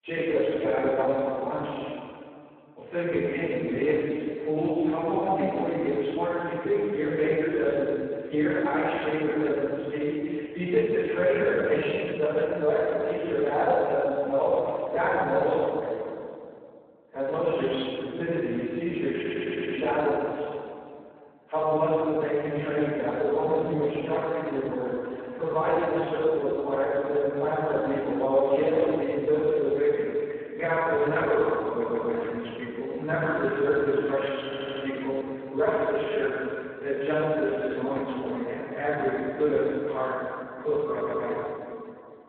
Jacob's God is out to lunch. Well, think again, you idiots, fools. How long before you get smart? Do you think ear maker doesn't hear? Eye shaper doesn't see? Do you think the trainer of nations doesn't correct? The teacher of Adam doesn't know? God knows, all right. God knows your stupidity, he sees your shallowness. How blessed the man you train, God, the woman you instruct in your word, providing a circle of quiet within the clamor of evil while a jail is being built for the wicked. God will never walk away from his people, never desert his precious people. Rest assured that justice is on its way and every good heart put right.